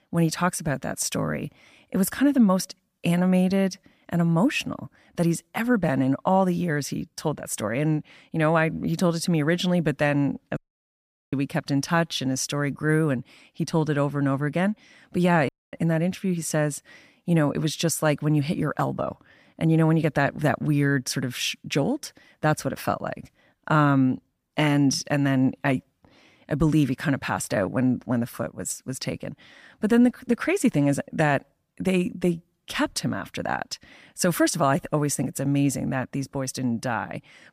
when he talks about that story, it was kind of the most animated. And emotional that he's ever been in all the years he told that story, and you know, I he told it to me originally, but then as we kept in touch, and his story grew, and he told it over and over again. But yeah, that in that interview, he says, you know, it was just like when you hit your elbow, and you know, when you get that that weird sort of sh- jolt, that's what it felt like. Um, and and then I, I believe he kind of passed out when when the foot was was taken, but then the the crazy thing is that they they. Kept him after that. So first of all, I th- always think it's amazing that these boys didn't die.